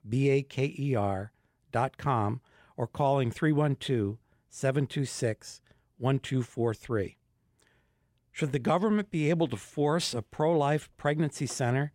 or calling 312-726-1243. Should the government be able to force a pro life pregnancy center